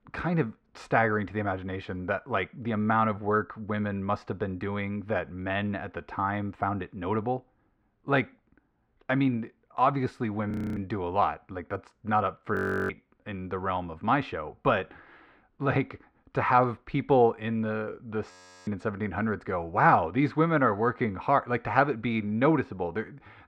kind of staggering to the imagination that, like, the amount of work women must have been doing that men at the time found it notable. Like, I mean, obviously women can do a lot. Like, that's not up for debate in the realm of my show, but like, to have people in the, the 16 and 1700s go, wow, these women are working hard. Like, to have it be noticeable. There,